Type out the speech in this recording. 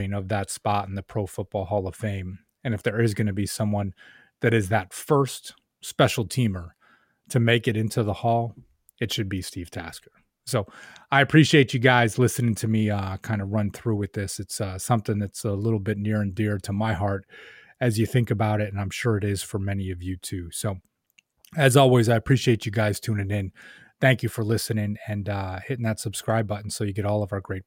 of that spot in the Pro Football Hall of Fame. And if there is going to be someone that is that first special teamer to make it into the hall, it should be Steve Tasker. So I appreciate you guys listening to me uh, kind of run through with this. It's uh, something that's a little bit near and dear to my heart as you think about it. And I'm sure it is for many of you too. So as always, I appreciate you guys tuning in thank you for listening and uh, hitting that subscribe button so you get all of our great